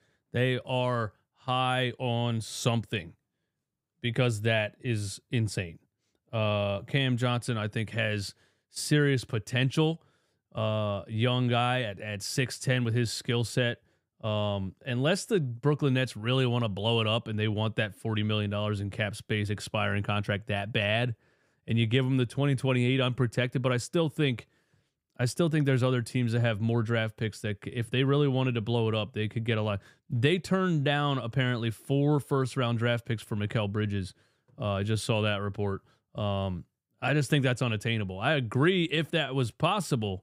they are high on something because that is insane. Uh Cam Johnson I think has serious potential. Uh young guy at at 6'10 with his skill set. Um unless the Brooklyn Nets really want to blow it up and they want that $40 million in cap space expiring contract that bad and you give them the 2028 unprotected but I still think I still think there's other teams that have more draft picks that if they really wanted to blow it up they could get a lot. They turned down apparently four first round draft picks for Mikel Bridges. I uh, just saw that report. Um, I just think that's unattainable. I agree if that was possible.